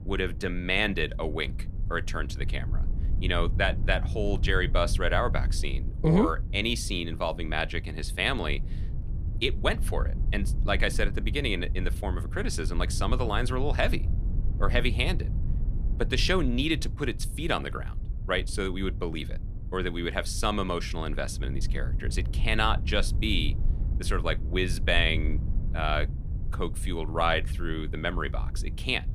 would have demanded a wink or a turn to the camera. You know, that that whole Jerry Buss Red Hourback scene mm-hmm. or any scene involving Magic and his family. It went for it. And like I said at the beginning, in, in the form of a criticism, like some of the lines were a little heavy or heavy handed. But the show needed to put its feet on the ground, right? So that we would believe it or that we would have some emotional investment in these characters. It cannot just be the sort of like whiz bang, uh, coke fueled ride through the memory box. It can't.